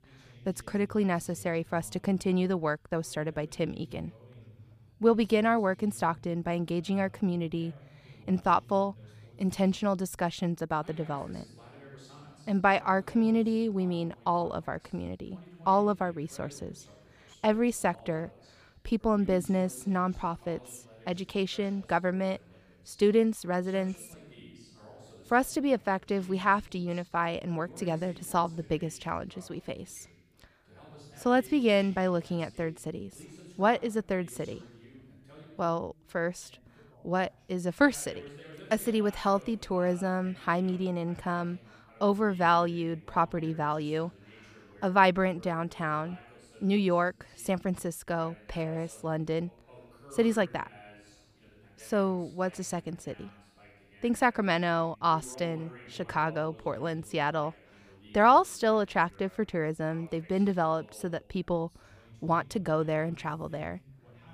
that's critically necessary for us to continue the work that was started by Tim Eakin. We'll begin our work in Stockton by engaging our community in thoughtful, intentional discussions about the development. And by our community, we mean all of our community, all of our resources, every sector, people in business, nonprofits, education, government, students, residents. For us to be effective, we have to unify and work together to solve the biggest challenges we face. So let's begin by looking at third cities. What is a third city? Well, first, what is a first city? A city with healthy tourism, high median income, overvalued property value, a vibrant downtown, New York, San Francisco, Paris, London, cities like that. So, what's a second city? Think Sacramento, Austin, Chicago, Portland, Seattle. They're all still attractive for tourism. They've been developed so that people want to go there and travel there.